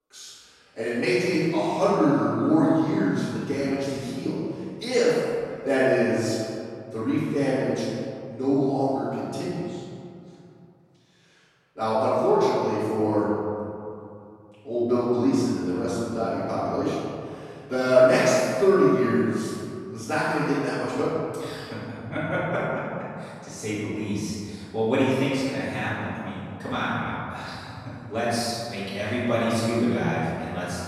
and it may take a hundred or more years for the damage to heal, if that is the reef damage no longer continues. Now, unfortunately, for old bill gleason and the rest of the diving population the next 30 years is not going to get that much better to say the least well what do you think's going to happen i mean come on I... let's make everybody scuba dive and let's